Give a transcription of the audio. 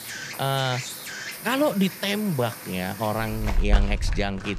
uh, kalau ditembaknya orang yang